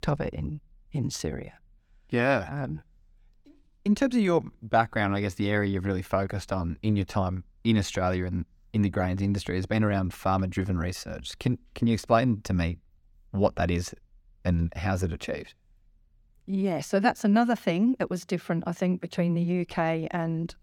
of it in, in Syria. Yeah. Um, in terms of your background, I guess the area you've really focused on in your time in Australia and in the grains industry has been around farmer-driven research. Can can you explain to me what that is and how's it achieved? Yeah. So that's another thing that was different, I think, between the UK and